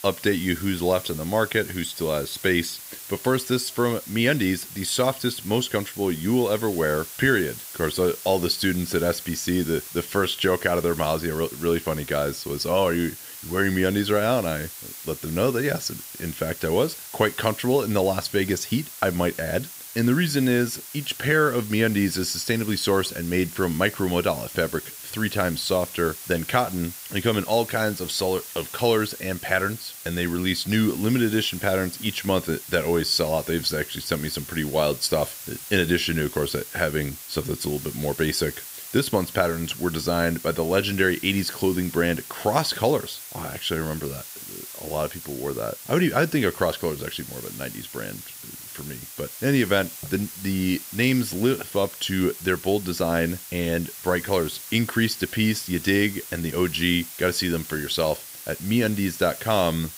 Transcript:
update you who's left in the market, who still has space. But first, this from Miyendi's The softest, most comfortable. You will ever wear period. Of course, all the students at SBC, the, the first joke out of their mouths, really funny guys was, oh, are you wearing me undies right now? And I let them know that, yes, in fact, I was quite comfortable in the Las Vegas heat. I might add and the reason is each pair of MeUndies is sustainably sourced and made from micro micromodala fabric three times softer than cotton they come in all kinds of sol- of colors and patterns and they release new limited edition patterns each month that always sell out they've actually sent me some pretty wild stuff in addition to of course having stuff that's a little bit more basic this month's patterns were designed by the legendary 80s clothing brand Cross Colors oh, I actually remember that a lot of people wore that I would even, I'd think a Cross color is actually more of a 90s brand for me but in any event the the names live up to their bold design and bright colors. Increase the piece, you dig? And the OG, got to see them for yourself at meundies.com